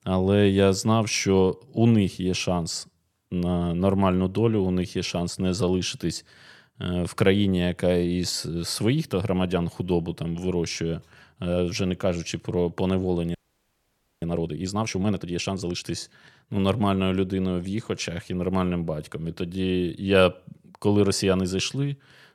Але я знав, що у них є шанс на нормальну долю, у них є шанс не залишитись. В країні, яка із своїх та громадян худобу там вирощує, вже не кажучи про поневолені народи, і знав, що в мене тоді є шанс залишитись ну, нормальною людиною в їх очах і нормальним батьком. І тоді я, коли росіяни зайшли,